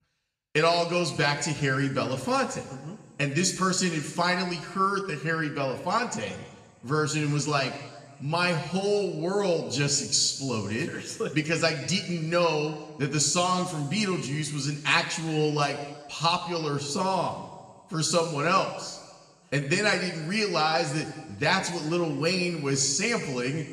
It all goes back to Harry Belafonte, mm-hmm. and this person had finally heard the Harry Belafonte. Version and was like my whole world just exploded Seriously. because I didn't know that the song from Beetlejuice was an actual like popular song for someone else, and then I didn't realize that that's what Little Wayne was sampling